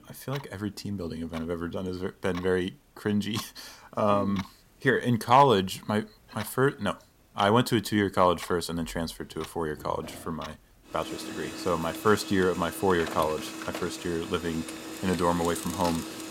I feel like every team building event I've ever done has been very cringy. Mm-hmm. Um, here in college, my, my first, no, I went to a two year college first and then transferred to a four year college for my bachelor's degree. So my first year of my four year college, my first year living in a dorm away from home,